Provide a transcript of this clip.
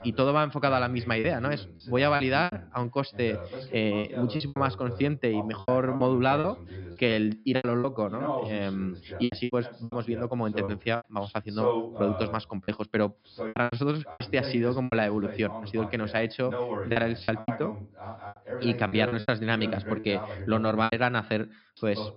y todo va enfocado a la misma idea no es voy a validar a un coste eh, muchísimo más consciente y mejor modulado que el ir a lo loco, ¿no? Eh, y así pues vamos viendo como en tendencia vamos haciendo productos más complejos, pero para nosotros este ha sido como la evolución, ha sido el que nos ha hecho dar el saltito y cambiar nuestras dinámicas, porque lo normal era hacer pues